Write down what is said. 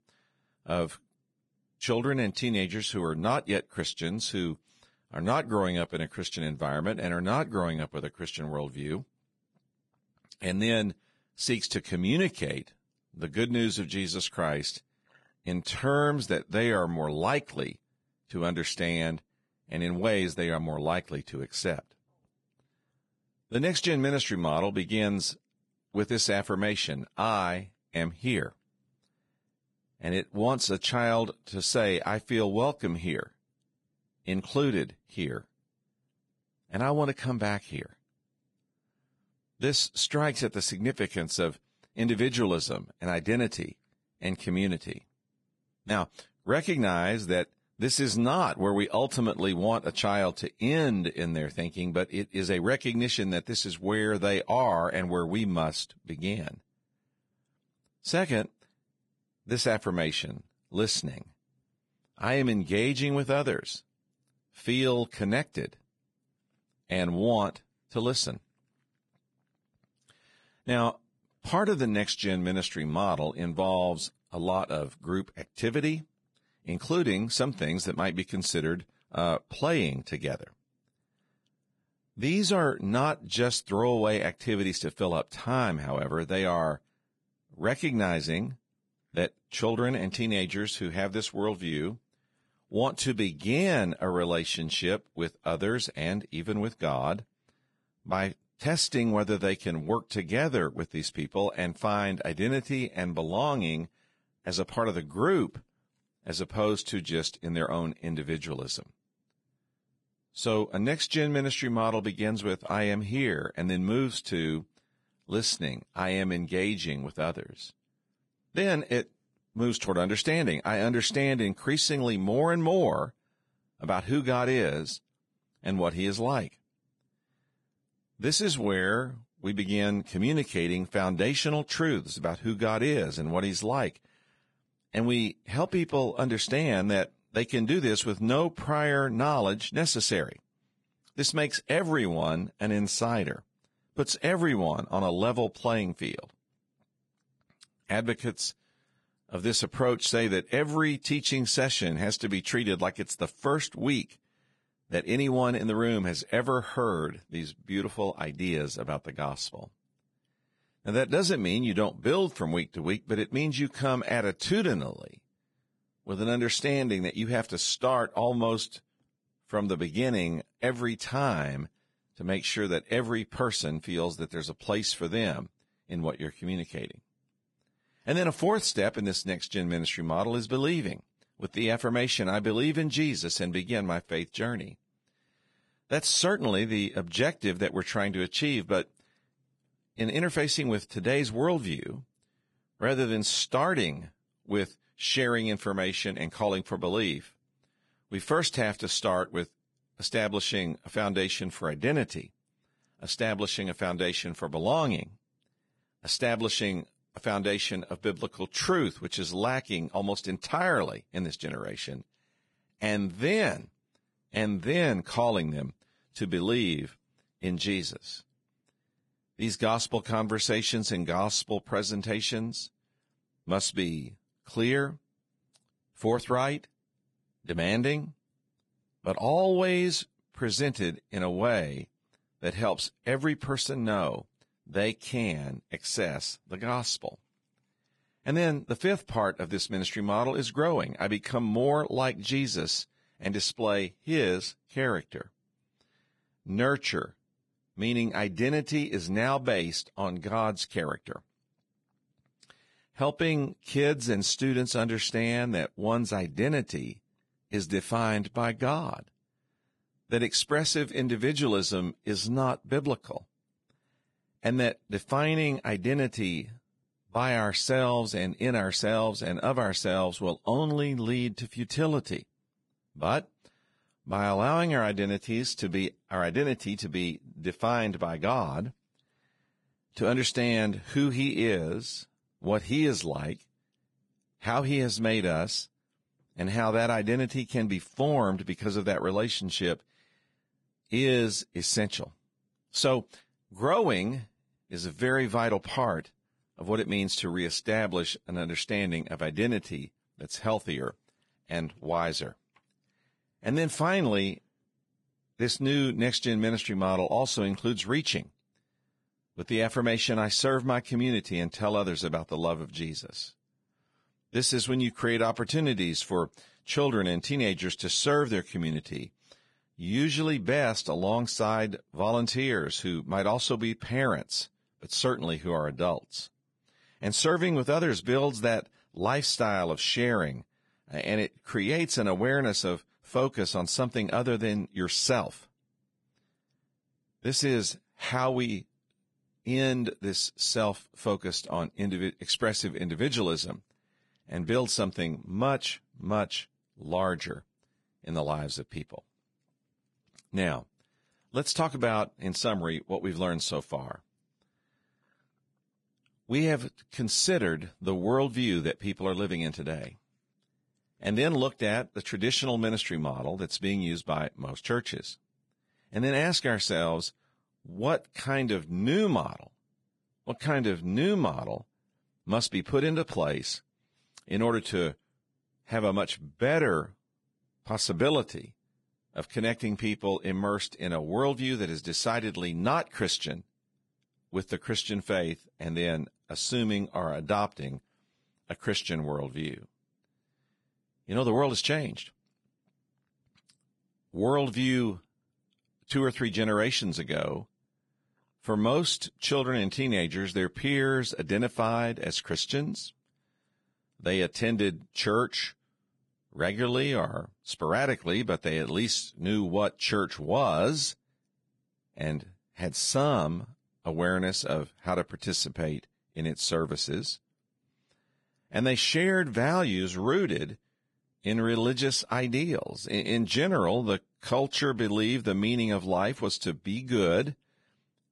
of children and teenagers who are not yet Christians, who are not growing up in a Christian environment and are not growing up with a Christian worldview, and then seeks to communicate the good news of Jesus Christ in terms that they are more likely to understand. And in ways they are more likely to accept. The next gen ministry model begins with this affirmation I am here. And it wants a child to say, I feel welcome here, included here, and I want to come back here. This strikes at the significance of individualism and identity and community. Now, recognize that. This is not where we ultimately want a child to end in their thinking, but it is a recognition that this is where they are and where we must begin. Second, this affirmation, listening. I am engaging with others, feel connected, and want to listen. Now, part of the next gen ministry model involves a lot of group activity. Including some things that might be considered uh, playing together. These are not just throwaway activities to fill up time, however, they are recognizing that children and teenagers who have this worldview want to begin a relationship with others and even with God by testing whether they can work together with these people and find identity and belonging as a part of the group. As opposed to just in their own individualism. So a next gen ministry model begins with, I am here, and then moves to listening, I am engaging with others. Then it moves toward understanding, I understand increasingly more and more about who God is and what He is like. This is where we begin communicating foundational truths about who God is and what He's like. And we help people understand that they can do this with no prior knowledge necessary. This makes everyone an insider, puts everyone on a level playing field. Advocates of this approach say that every teaching session has to be treated like it's the first week that anyone in the room has ever heard these beautiful ideas about the gospel. Now, that doesn't mean you don't build from week to week, but it means you come attitudinally with an understanding that you have to start almost from the beginning every time to make sure that every person feels that there's a place for them in what you're communicating. And then a fourth step in this next gen ministry model is believing with the affirmation, I believe in Jesus and begin my faith journey. That's certainly the objective that we're trying to achieve, but in interfacing with today's worldview rather than starting with sharing information and calling for belief we first have to start with establishing a foundation for identity establishing a foundation for belonging establishing a foundation of biblical truth which is lacking almost entirely in this generation and then and then calling them to believe in jesus these gospel conversations and gospel presentations must be clear, forthright, demanding, but always presented in a way that helps every person know they can access the gospel. And then the fifth part of this ministry model is growing. I become more like Jesus and display his character. Nurture. Meaning identity is now based on God's character. Helping kids and students understand that one's identity is defined by God, that expressive individualism is not biblical, and that defining identity by ourselves and in ourselves and of ourselves will only lead to futility. But by allowing our identities to be our identity to be defined by God, to understand who He is, what He is like, how He has made us, and how that identity can be formed because of that relationship is essential. So, growing is a very vital part of what it means to reestablish an understanding of identity that's healthier and wiser. And then finally, this new next gen ministry model also includes reaching with the affirmation, I serve my community and tell others about the love of Jesus. This is when you create opportunities for children and teenagers to serve their community, usually best alongside volunteers who might also be parents, but certainly who are adults. And serving with others builds that lifestyle of sharing and it creates an awareness of. Focus on something other than yourself. This is how we end this self focused on individ- expressive individualism and build something much, much larger in the lives of people. Now, let's talk about, in summary, what we've learned so far. We have considered the worldview that people are living in today. And then looked at the traditional ministry model that's being used by most churches. And then ask ourselves what kind of new model, what kind of new model must be put into place in order to have a much better possibility of connecting people immersed in a worldview that is decidedly not Christian with the Christian faith and then assuming or adopting a Christian worldview you know the world has changed. worldview two or three generations ago for most children and teenagers their peers identified as christians they attended church regularly or sporadically but they at least knew what church was and had some awareness of how to participate in its services and they shared values rooted. In religious ideals. In general, the culture believed the meaning of life was to be good,